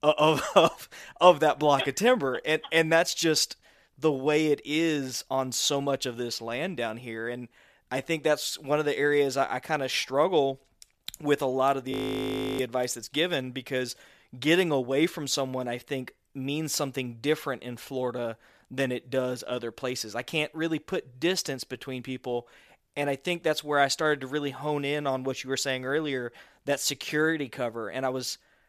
of, of of that block of timber. And and that's just the way it is on so much of this land down here. And I think that's one of the areas I, I kind of struggle with a lot of the advice that's given because getting away from someone I think means something different in Florida. Than it does other places. I can't really put distance between people, and I think that's where I started to really hone in on what you were saying earlier—that security cover. And I was,